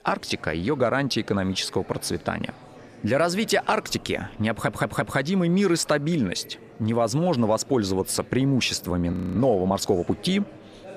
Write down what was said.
Арктика ⁇ ее гарантия экономического процветания. Для развития Арктики необходимы мир и стабильность. Невозможно воспользоваться преимуществами нового морского пути